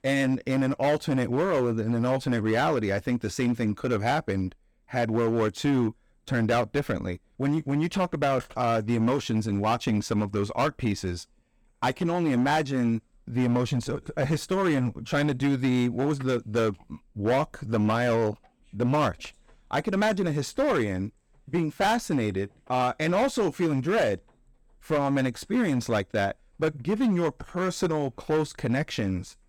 and in an alternate world, in an alternate reality, I think the same thing could have happened had World War II turned out differently. When you when you talk about uh, the emotions in watching some of those art pieces, I can only imagine the emotions of a historian trying to do the what was the the walk the mile the march. I can imagine a historian being fascinated uh, and also feeling dread from an experience like that. But given your personal close connections.